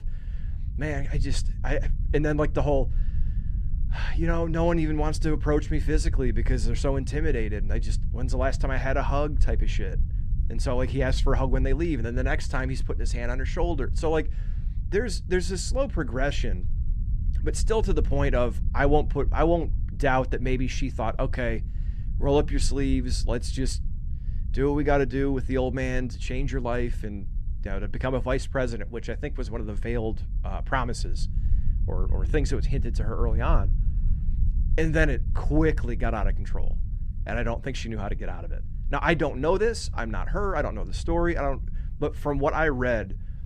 Man, I just, I, and then like the whole, you know, no one even wants to approach me physically because they're so intimidated. And I just, when's the last time I had a hug type of shit? And so, like he asks for a hug when they leave, and then the next time he's putting his hand on her shoulder. So, like there's there's a slow progression, but still to the point of I won't put I won't doubt that maybe she thought, okay, roll up your sleeves, let's just do what we got to do with the old man to change your life and you know, to become a vice president, which I think was one of the veiled uh, promises or, or things that was hinted to her early on, and then it quickly got out of control, and I don't think she knew how to get out of it. Now I don't know this, I'm not her, I don't know the story. I don't but from what I read,